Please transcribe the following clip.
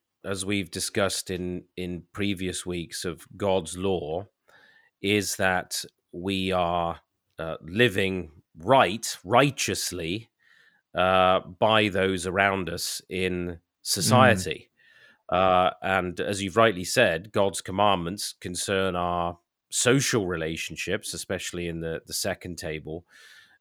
as we've discussed in in previous weeks of God's law is that we are uh, living right righteously, uh, by those around us in society. Mm. Uh, and as you've rightly said, god's commandments concern our social relationships, especially in the, the second table.